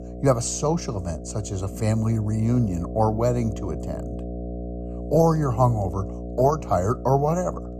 you have a social event such as a family reunion or wedding to attend, or you're hungover or tired or whatever?